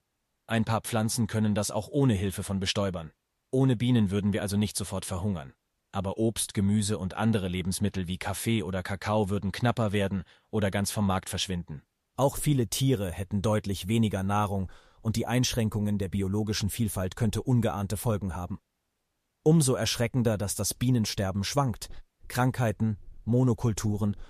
Ein paar Pflanzen können das auch ohne Hilfe von Bestäubern. Ohne Bienen würden wir also nicht sofort verhungern, aber Obst, Gemüse und andere Lebensmittel wie Kaffee oder Kakao würden knapper werden oder ganz vom Markt verschwinden auch viele tiere hätten deutlich weniger nahrung und die einschränkungen der biologischen vielfalt könnte ungeahnte folgen haben umso erschreckender dass das bienensterben schwankt krankheiten monokulturen